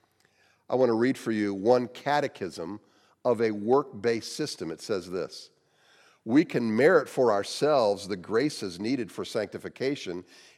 I want to read for you one catechism of a work based system. It says this We can merit for ourselves the graces needed for sanctification